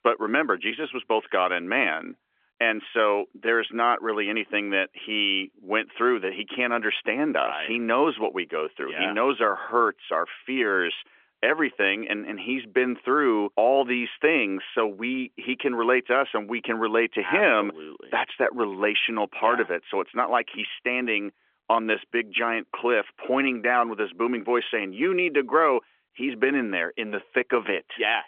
But remember, Jesus was both God and man. And so there's not really anything that he went through that he can't understand us. Right. He knows what we go through, yeah. he knows our hurts, our fears. Everything and and he's been through all these things, so we he can relate to us and we can relate to him. Absolutely. That's that relational part yeah. of it. So it's not like he's standing on this big giant cliff pointing down with his booming voice saying, "You need to grow." He's been in there in the thick of it, yeah,